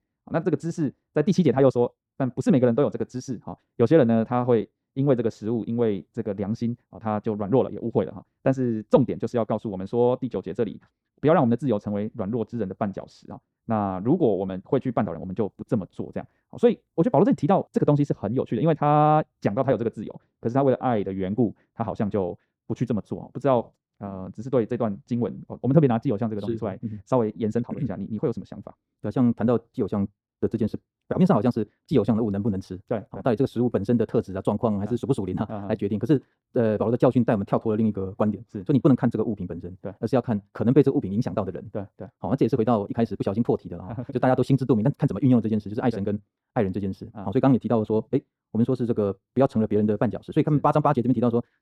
，好、哦，那这个知识在第七节他又说，但不是每个人都有这个知识，好、哦，有些人呢他会因为这个食物，因为这个良心，啊、哦，他就软弱了，也误会了，哈、哦。但是重点就是要告诉我们说，第九节这里。不要让我们的自由成为软弱之人的绊脚石啊、哦！那如果我们会去绊倒人，我们就不这么做。这样，所以我觉得保罗这里提到这个东西是很有趣的，因为他讲到他有这个自由，可是他为了爱的缘故，他好像就不去这么做、哦。不知道，呃，只是对这段经文，哦，我们特别拿自友像这个东西出来稍微延伸讨论一下，嗯、你你会有什么想法？好、啊、像谈到既偶像的这件事，表面上好像是既偶像的物能不能吃？对，好，到底这个食物本身的特质啊、状况还是属不属灵啊，啊来决定、啊啊。可是，呃，保罗的教训带我们跳脱了另一个观点，是，说你不能看这个物品本身，对，而是要看可能被这个物品影响到的人。对对，好、哦，那这也是回到一开始不小心破题的了、啊，就大家都心知肚明，但看怎么运用了这件事，就是爱神跟。爱人这件事，好、啊哦，所以刚刚也提到说，哎，我们说是这个不要成了别人的绊脚石。所以他们八章八节这边提到说